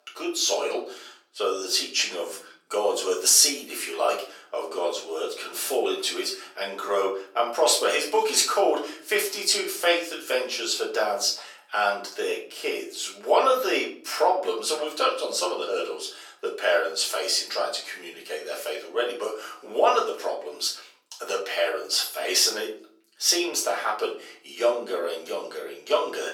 good soil. So the teaching of God's word, the seed, if you like, of God's word can fall into it and grow and prosper. His book is called Fifty-Two Faith Adventures for Dads and Their Kids. One of the problems, and we've touched on some of the hurdles that parents face in trying to communicate their faith already, but one of the problems that parents face, and it seems to happen younger and younger and younger